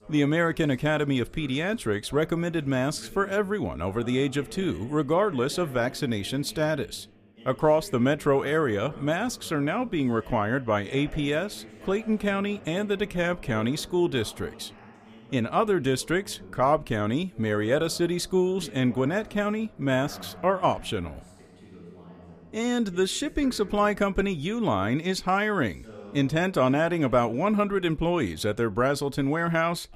The American Academy of Pediatrics recommended masks for everyone over the age of two, regardless of vaccination status. Across the metro area, masks are now being required by APS, Clayton County, and the DeKalb County school districts. In other districts, Cobb County, Marietta City Schools, and Gwinnett County masks are optional. And the shipping supply company Uline is hiring, intent on adding about 100 employees at their Braselton warehouse.